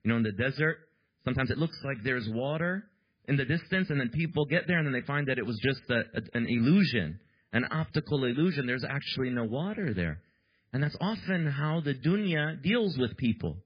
You know, in the desert, sometimes it looks like there's water in the distance, and then people get there, and then they find that it was just a, a, an illusion, an optical illusion. There's actually no water there. And that's often how the dunya deals with people.